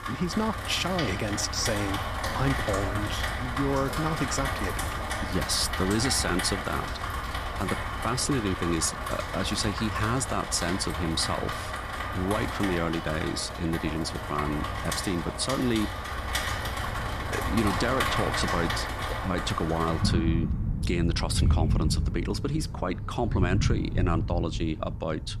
he's not shy against saying. I'm Paul, and you're not exactly a beetle. Yes, there is a sense of that. And the fascinating thing is, as you say, he has that sense of himself right from the early days in the dealings with Brian Epstein. But certainly, you know, Derek talks about how it took a while to gain the trust and confidence of the Beatles. But he's quite complimentary in anthology about